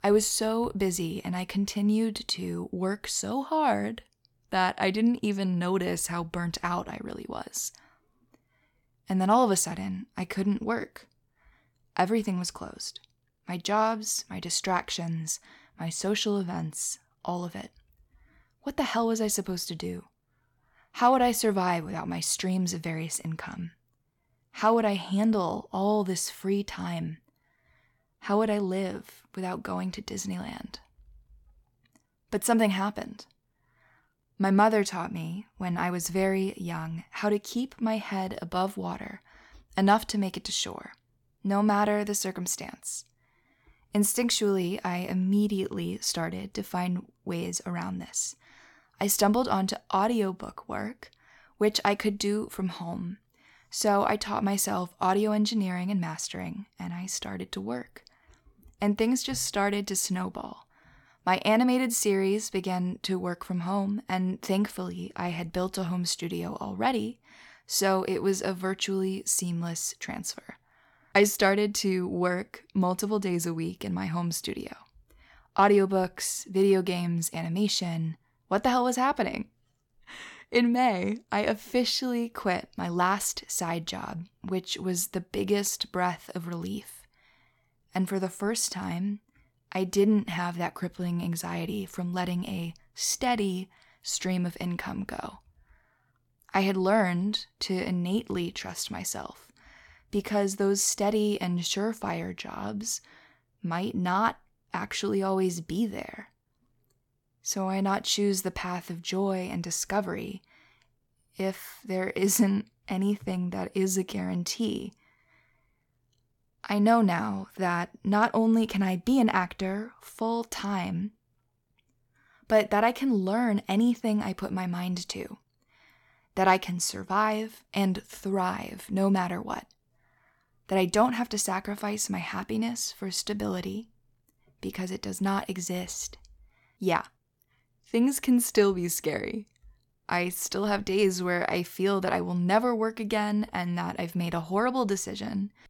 I was so busy and I continued to work so hard that I didn't even notice how burnt out I really was. And then all of a sudden, I couldn't work. Everything was closed my jobs, my distractions, my social events, all of it. What the hell was I supposed to do? How would I survive without my streams of various income? How would I handle all this free time? How would I live without going to Disneyland? But something happened. My mother taught me when I was very young how to keep my head above water enough to make it to shore, no matter the circumstance. Instinctually, I immediately started to find ways around this. I stumbled onto audiobook work, which I could do from home. So I taught myself audio engineering and mastering, and I started to work. And things just started to snowball. My animated series began to work from home, and thankfully, I had built a home studio already, so it was a virtually seamless transfer. I started to work multiple days a week in my home studio audiobooks, video games, animation, what the hell was happening? In May, I officially quit my last side job, which was the biggest breath of relief. And for the first time, I didn't have that crippling anxiety from letting a steady stream of income go. I had learned to innately trust myself because those steady and surefire jobs might not actually always be there. So, why not choose the path of joy and discovery if there isn't anything that is a guarantee? I know now that not only can I be an actor full time, but that I can learn anything I put my mind to. That I can survive and thrive no matter what. That I don't have to sacrifice my happiness for stability because it does not exist. Yeah, things can still be scary. I still have days where I feel that I will never work again and that I've made a horrible decision.